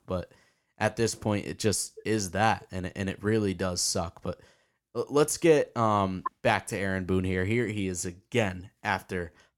but. At this point, it just is that, and it really does suck. But let's get um, back to Aaron Boone here. Here he is again after